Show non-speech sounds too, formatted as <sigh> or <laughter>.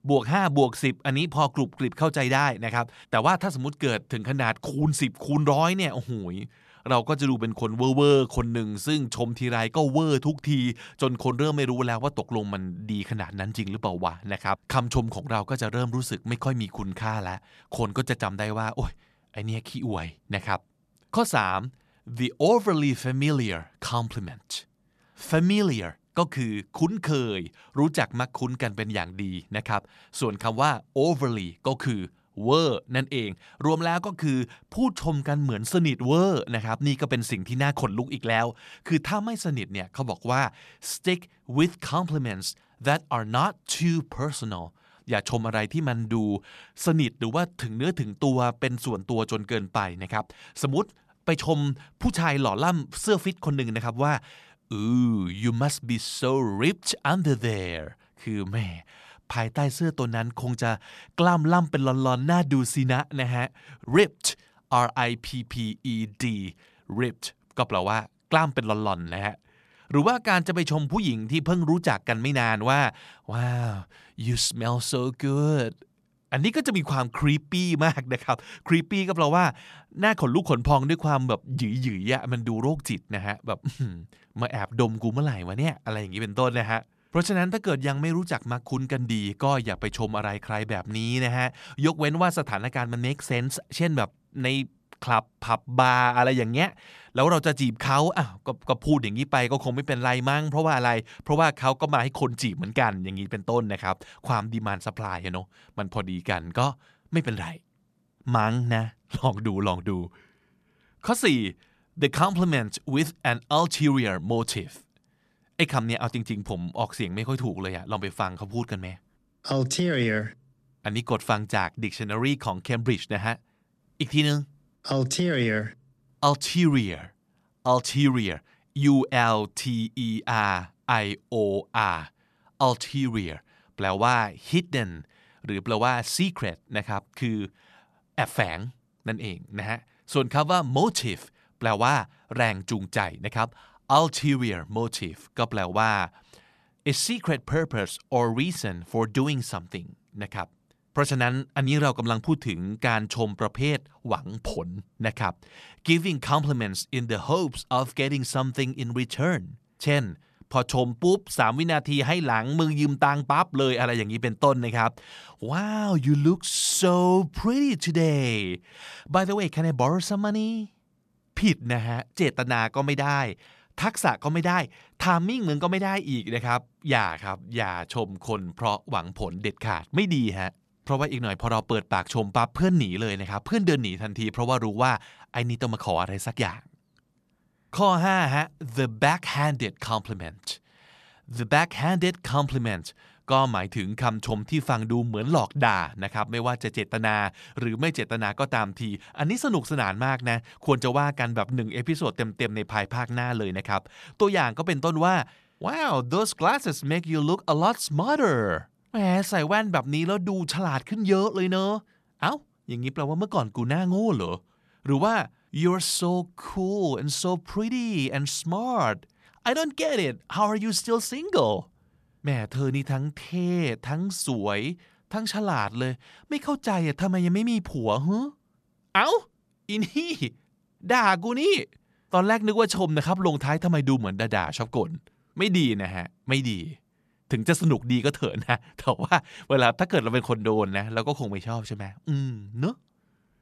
บวก5บวก10อันนี้พอกรุบกริบเข้าใจได้นะครับแต่ว่าถ้าสมมติเกิดถึงขนาดคูณ10คูณร้อยเนี่ยโอ้โหเราก็จะดูเป็นคนเวอร์อรคนหนึ่งซึ่งชมทีไรก็เวอร์ทุกทีจนคนเริ่มไม่รู้แล้วว่าตกลงมันดีขนาดนั้นจริงหรือเปล่าวะนะครับคำชมของเราก็จะเริ่มรู้สึกไม่ค่อยมีคุณค่าแล้วคนก็จะจําได้ว่าโอ้ยไอเนี้ยขี้อวยนะครับข้อ3 the overly familiar compliment familiar ก็คือคุ้นเคยรู้จักมักคุ้นกันเป็นอย่างดีนะครับส่วนคำว่า overly ก็คือเวอรนั่นเองรวมแล้วก็คือพูดชมกันเหมือนสนิทเวอรนะครับนี่ก็เป็นสิ่งที่น่าขนลุกอีกแล้วคือถ้าไม่สนิทเนี่ยเขาบอกว่า stick with compliments that are not too personal อย่าชมอะไรที่มันดูสนิทหรือว่าถึงเนื้อถึงตัวเป็นส่วนตัวจนเกินไปนะครับสมมติไปชมผู้ชายหล่อล่ำเสื้อฟิตคนหนึ่งนะครับว่าอือ you must be so ripped under there คือแม่ภายใต้เสื้อตัวนั้นคงจะกล้ามลํำเป็นลลอนๆน,น่าดูสินะนะฮะ ripped r i p p e d ripped ก็แปลว่ากล้ามเป็นลอนๆนหฮะหรือว่าการจะไปชมผู้หญิงที่เพิ่งรู้จักกันไม่นานว่า wow you smell so good อันนี้ก็จะมีความ creepy มากนะครับ creepy ก็แปลว่าหน้าขนลูกขนพองด้วยความแบบหยืยๆมันดูโรคจิตนะฮะแบบ <coughs> มาแอบดมกูเมื่อไหร่วะเนี่ยอะไรอย่างนี้เป็นต้นนะฮะเพราะฉะนั้นถ้าเกิดยังไม่รู้จักมาคุ้นกันดีก็อย่าไปชมอะไรใครแบบนี้นะฮะยกเว้นว่าสถานการณ์มัน make sense เช่นแบบในคลับพับบาร์อะไรอย่างเงี้ยแล้วเราจะจีบเขาอ้าวก็พูดอย่างนี้ไปก็คงไม่เป็นไรมั้งเพราะว่าอะไรเพราะว่าเขาก็มาให้คนจีบเหมือนกันอย่างนี้เป็นต้นนะครับความดีมานสป라이เนะมันพอดีกันก็ไม่เป็นไรมั้งนะลองดูลองดูข่อ4 the compliment with an ulterior motive ไอ้คำเนี้ยเอาจริงๆผมออกเสียงไม่ค่อยถูกเลยอยะลองไปฟังเขาพูดกันไหม Ulterior อันนี้กดฟังจาก Dictionary ของ Cambridge นะฮะอีกทีนึง Ulterior Ulterior Ulterior U L T E r I O R u l ล e r i o r แปลว่า Hidden หรือแปลว่า s e c r e t นะครับคือแอแฝงนั่นเองนะฮะส่วนคำว่า m otive แปลว่าแรงจูงใจนะครับอ l t เ e r ย o ์มอติฟก็แปลว่า A Secret purpose or reason for doing something นะครับเพราะฉะนั้นอันนี้เรากำลังพูดถึงการชมประเภทหวังผลนะครับ giving compliments in the hopes of getting something in return เช่นพอชมปุ๊บ3มวินาทีให้หลังมือยืมตังปั๊บเลยอะไรอย่างนี้เป็นต้นนะครับ Wow you look so pretty today by the way can I borrow some money ผิดนะฮะเจตนาก็ไม่ได้ทักษะก็ไม่ได้ไทมิ่งเหมือนก็ไม่ได้อีกนะครับอย่าครับอย่าชมคนเพราะหวังผลเด็ดขาดไม่ดีฮะเพราะว่าอีกหน่อยพอเราเปิดปากชมป๊บเพื่อนหนีเลยนะครับเพื่อนเดินหนีทันทีเพราะว่ารู้ว่าไอ้นี่ต้องมาขออะไรสักอย่างข้อ5ฮะ the backhanded compliment the backhanded compliment ก็หมายถึงคําชมที่ฟังดูเหมือนหลอกด่านะครับไม่ว่าจะเจตนาหรือไม่เจตนาก็ตามทีอันนี้สนุกสนานมากนะควรจะว่ากันแบบหนึ่งเอพิโซดเต็มๆในภายภาคหน้าเลยนะครับตัวอย่างก็เป็นต้นว่า wow those glasses make you look a lot smarter แมใส่แว่นแบบนี้แล้วดูฉลาดขึ้นเยอะเลยเนอะเอ้าอย่างงี้แปลว่าเมื่อก่อนกูหน้าโง่เหรอหรือว่า you're so cool and so pretty and smart I don't get it how are you still single แม่เธอนี่ทั้งเท่ทั้งสวยทั้งฉลาดเลยไม่เข้าใจอะ่ะทำไมยังไม่มีผัวฮเอา้าอินี่ด่ากูนี่ตอนแรกนึกว่าชมนะครับลงท้ายทำไมดูเหมือนดา่ดาๆชอบกนไม่ดีนะฮะไม่ดีถึงจะสนุกดีก็เถอะนะแต่ว่าเวลาถ้าเกิดเราเป็นคนโดนนะเราก็คงไม่ชอบใช่ไหมอืมเนะ